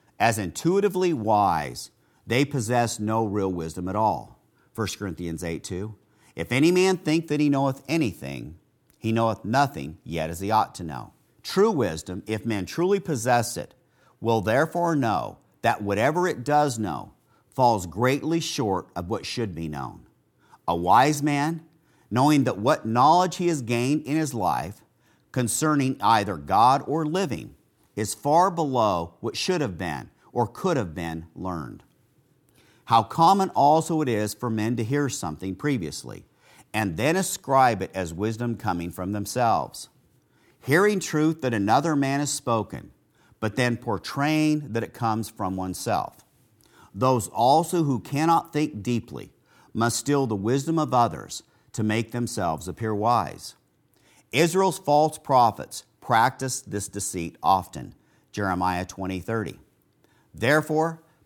as intuitively wise. They possess no real wisdom at all. 1 Corinthians 8, 2. If any man think that he knoweth anything, he knoweth nothing yet as he ought to know. True wisdom, if man truly possess it, will therefore know that whatever it does know falls greatly short of what should be known. A wise man, knowing that what knowledge he has gained in his life concerning either God or living is far below what should have been or could have been learned. How common also it is for men to hear something previously, and then ascribe it as wisdom coming from themselves, hearing truth that another man has spoken, but then portraying that it comes from oneself. Those also who cannot think deeply must steal the wisdom of others to make themselves appear wise. Israel's false prophets practice this deceit often. Jeremiah twenty thirty. Therefore.